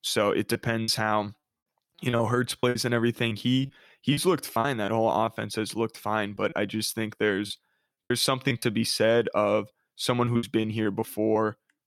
So it depends how you know Hertz plays and everything. He he's looked fine, that whole offense has looked fine, but I just think there's there's something to be said of someone who's been here before